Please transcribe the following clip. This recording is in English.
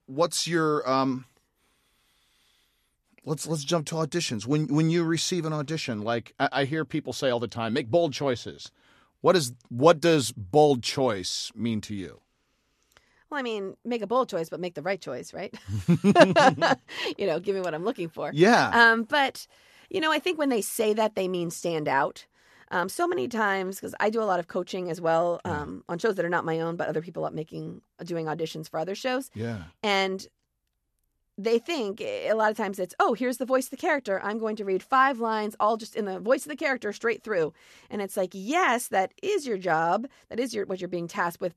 what's your um Let's, let's jump to auditions. When when you receive an audition, like I, I hear people say all the time, make bold choices. What does what does bold choice mean to you? Well, I mean, make a bold choice, but make the right choice, right? you know, give me what I'm looking for. Yeah. Um. But you know, I think when they say that, they mean stand out. Um. So many times, because I do a lot of coaching as well. Um. Mm. On shows that are not my own, but other people are making doing auditions for other shows. Yeah. And. They think a lot of times it's, oh, here's the voice of the character. I'm going to read five lines, all just in the voice of the character straight through. And it's like, yes, that is your job. That is your, what you're being tasked with.